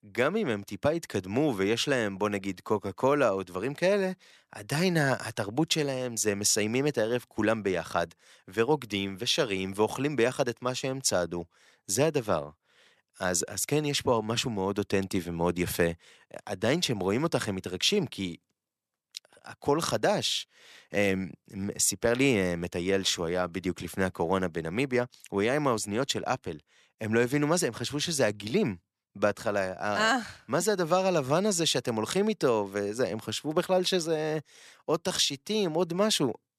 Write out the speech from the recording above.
גם אם הם טיפה התקדמו ויש להם בוא נגיד קוקה קולה או דברים כאלה, עדיין התרבות שלהם זה מסיימים את הערב כולם ביחד, ורוקדים ושרים ואוכלים ביחד את מה שהם צעדו, זה הדבר. אז, אז כן, יש פה משהו מאוד אותנטי ומאוד יפה. עדיין כשהם רואים אותך הם מתרגשים כי הכל חדש. סיפר לי מטייל שהוא היה בדיוק לפני הקורונה בנמיביה, הוא היה עם האוזניות של אפל. הם לא הבינו מה זה, הם חשבו שזה הגילים. בהתחלה, מה זה הדבר הלבן הזה שאתם הולכים איתו, וזה, הם חשבו בכלל שזה עוד תכשיטים, עוד משהו.